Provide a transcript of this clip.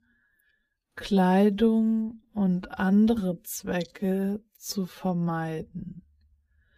Kleidung und andere Zwecke zu vermeiden